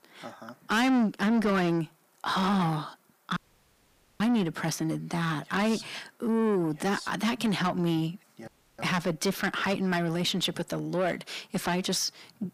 uh-huh. i'm i'm going oh I need to present into that. Yes. I, ooh, yes. that, that can help me yep. have a different height in my relationship with the Lord. If I just